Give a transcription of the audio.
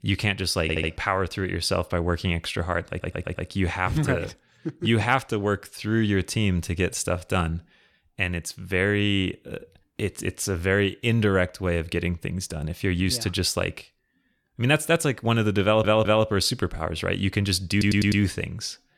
you can't just like power through it yourself by working extra hard like you have to right. you have to work through your team to get stuff done and it's very uh, it's it's a very indirect way of getting things done if you're used yeah. to just like i mean that's that's like one of the developer superpowers right you can just do things